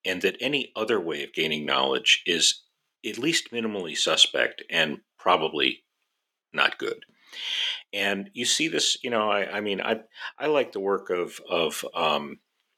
and that any other way of gaining knowledge is at least minimally suspect and probably not good. And you see this, you know. I, I mean, I I like the work of of um,